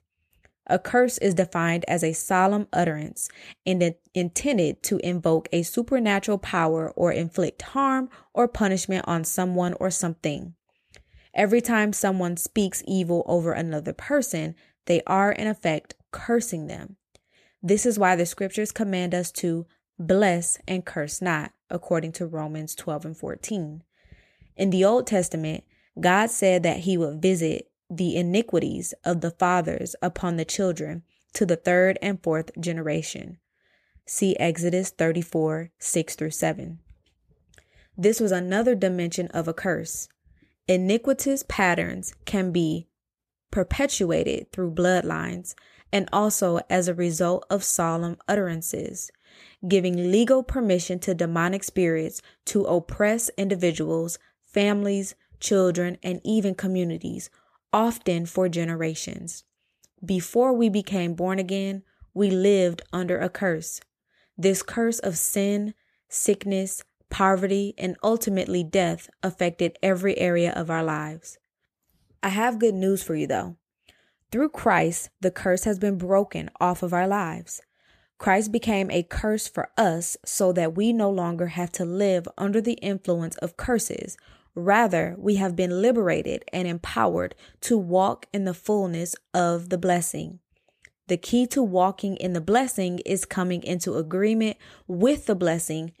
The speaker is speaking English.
A curse is defined as a solemn utterance and intended to invoke a supernatural power or inflict harm or punishment on someone or something. Every time someone speaks evil over another person, they are in effect Cursing them. This is why the scriptures command us to bless and curse not, according to Romans 12 and 14. In the Old Testament, God said that He would visit the iniquities of the fathers upon the children to the third and fourth generation. See Exodus 34 6 through 7. This was another dimension of a curse. Iniquitous patterns can be. Perpetuated through bloodlines and also as a result of solemn utterances, giving legal permission to demonic spirits to oppress individuals, families, children, and even communities, often for generations. Before we became born again, we lived under a curse. This curse of sin, sickness, poverty, and ultimately death affected every area of our lives. I have good news for you though. Through Christ, the curse has been broken off of our lives. Christ became a curse for us so that we no longer have to live under the influence of curses. Rather, we have been liberated and empowered to walk in the fullness of the blessing. The key to walking in the blessing is coming into agreement with the blessing